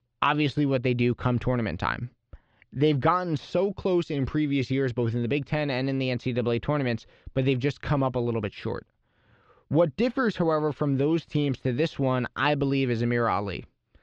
obviously what they do come tournament time. They've gotten so close in previous years both in the Big 10 and in the NCAA tournaments, but they've just come up a little bit short. What differs however from those teams to this one, I believe is Amira Ali.